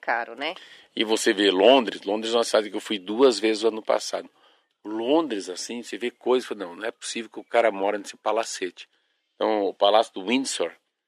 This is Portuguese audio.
caro, né? E você vê Londres. Londres é uma cidade que eu fui duas vezes no ano passado. Londres, assim, você vê coisas. Não, não é possível que o cara mora nesse palacete. Então, o Palácio do Windsor,